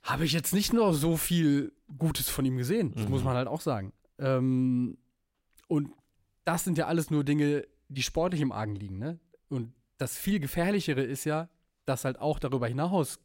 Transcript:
habe ich jetzt nicht nur so viel Gutes von ihm gesehen. Das mhm. muss man halt auch sagen. Ähm, und das sind ja alles nur Dinge, die sportlich im Argen liegen. Ne? Und das viel Gefährlichere ist ja, dass halt auch darüber hinaus